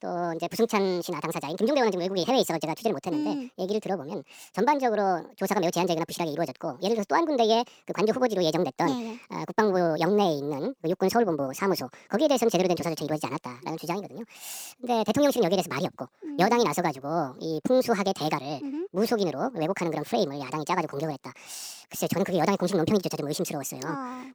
또 이제 부승찬 씨나 당사자인 김종대 의원은 지금 외국에 해외에 있어서 제가 취재를 못했는데 음. 얘기를 들어보면 전반적으로 조사가 매우 제한적이거나 부실하게 이루어졌고 예를 들어서 또한 군대의 그 관조 후보지로 예정됐던 예, 예. 어, 국방부 영내에 있는 그 육군 서울본부 사무소 거기에 대해서는 제대로 된 조사조차 이루어지지 않았다라는 음. 주장이거든요. 근데 대통령실은 여기에 대해서 말이 없고. 음. 여당이 나서가지고 이 풍수학의 대가를 음. 무속인으로 왜곡하는 그런 프레임을 야당이 짜가지고 공격을 했다. 글쎄, 요 저는 그게 여당의 공식 논평인지조차 좀 의심스러웠어요. 어.